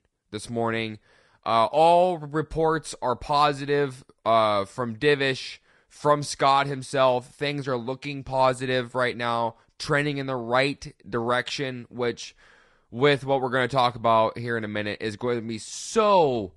this morning. Uh all reports are positive uh from Divish, from Scott himself. Things are looking positive right now, trending in the right direction which with what we're going to talk about here in a minute is going to be so